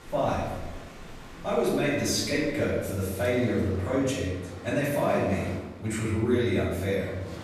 5. I was made the scapegoat for the failure of the project, and they fired me. Which was really unfair.